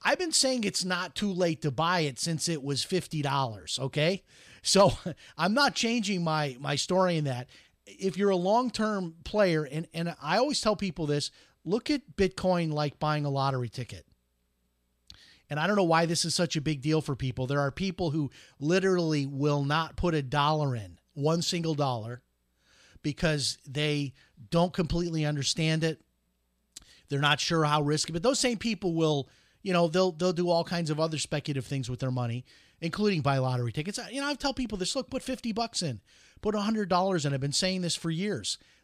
I've been saying it's not too late to buy it since it was $50, okay? So I'm not changing my my story in that. If you're a long-term player and and I always tell people this, look at Bitcoin like buying a lottery ticket. And I don't know why this is such a big deal for people. There are people who literally will not put a dollar in, one single dollar. Because they don't completely understand it, they're not sure how risky. But those same people will, you know, they'll they'll do all kinds of other speculative things with their money, including buy lottery tickets. You know, I have tell people this: look, put fifty bucks in, put a hundred dollars, and I've been saying this for years.